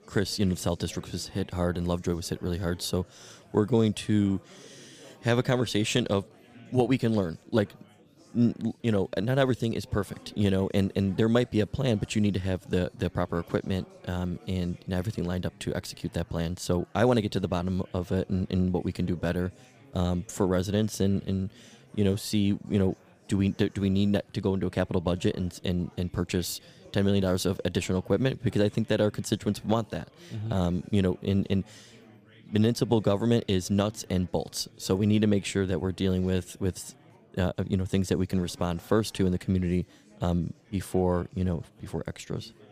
chris you know the south district was hit hard and lovejoy was hit really hard so we're going to have a conversation of what we can learn like you know, not everything is perfect. You know, and, and there might be a plan, but you need to have the, the proper equipment um, and you know, everything lined up to execute that plan. So I want to get to the bottom of it and, and what we can do better um, for residents and and you know see you know do we do, do we need to go into a capital budget and and, and purchase ten million dollars of additional equipment because I think that our constituents want that. Mm-hmm. Um, you know, in in municipal government is nuts and bolts, so we need to make sure that we're dealing with with. Uh, you know things that we can respond first to in the community, um, before you know before extras.